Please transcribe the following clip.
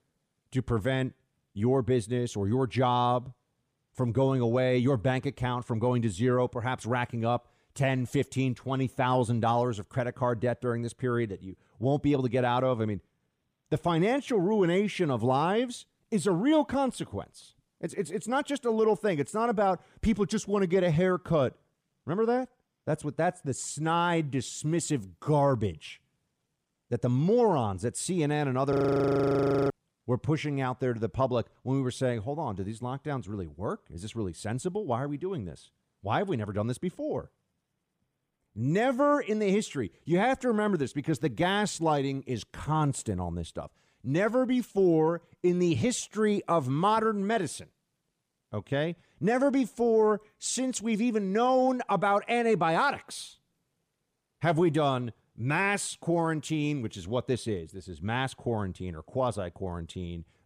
to prevent your business or your job from going away, your bank account from going to zero, perhaps racking up 10, 15, $20,000 of credit card debt during this period that you won't be able to get out of? I mean, the financial ruination of lives is a real consequence. It's, it's, it's not just a little thing. It's not about people just want to get a haircut. Remember that? That's what that's the snide dismissive garbage that the morons at CNN and other were pushing out there to the public when we were saying, "Hold on, do these lockdowns really work? Is this really sensible? Why are we doing this? Why have we never done this before?" Never in the history. You have to remember this because the gaslighting is constant on this stuff. Never before in the history of modern medicine Okay. Never before, since we've even known about antibiotics, have we done mass quarantine, which is what this is. This is mass quarantine or quasi quarantine,